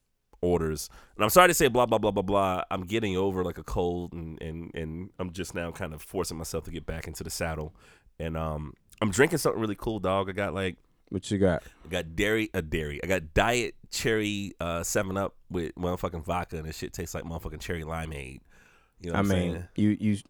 orders. And I'm sorry to say blah blah blah blah blah. I'm getting over like a cold and and and I'm just now kind of forcing myself to get back into the saddle. And um I'm drinking something really cool, dog. I got like What you got? I got dairy a dairy. I got diet cherry uh seven up with motherfucking vodka and this shit tastes like motherfucking cherry limeade. You know I mean, you, you